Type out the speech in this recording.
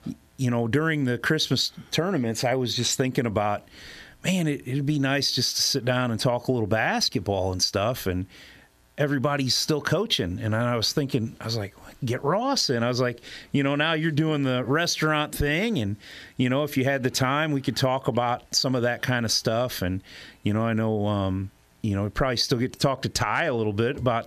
you know, during the Christmas tournaments, I was just thinking about, man, it, it'd be nice just to sit down and talk a little basketball and stuff. And everybody's still coaching. And I was thinking, I was like, get Ross in. I was like, you know, now you're doing the restaurant thing. And, you know, if you had the time, we could talk about some of that kind of stuff. And, you know, I know, um, you know, we probably still get to talk to Ty a little bit about